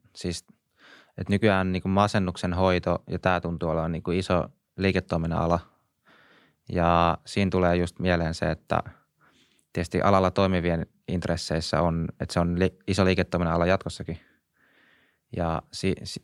siis et nykyään niinku masennuksen hoito ja tämä tuntuu olevan niinku iso liiketoiminnan ala. siinä tulee just mieleen se, että tietysti alalla toimivien intresseissä on, että se on li- iso liiketoiminnan ala jatkossakin. Ja si- si-